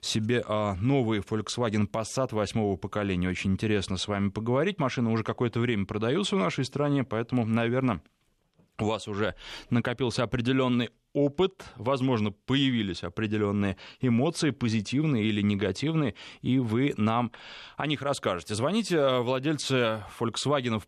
себе а, новый Volkswagen Passat восьмого поколения. Очень интересно с вами поговорить. Машина уже какое-то время продаются в нашей стране, поэтому, наверное... У вас уже накопился определенный опыт, возможно, появились определенные эмоции, позитивные или негативные, и вы нам о них расскажете. Звоните владельцам Volkswagen